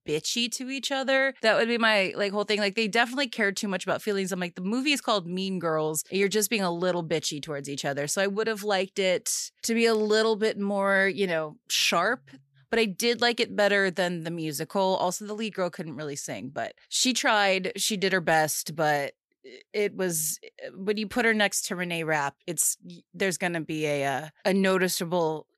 bitchy to each other. That would be my, like, whole thing. Like, they definitely cared too much about feelings. I'm like, the movie is called Mean Girls. You're just being a little bitchy towards each other. So I would have liked it to be a little bit more, you know, sharp, but I did like it better than the musical. Also, the lead girl couldn't really sing, but she tried. She did her best, but it was when you put her next to Renee Rapp it's there's going to be a, a a noticeable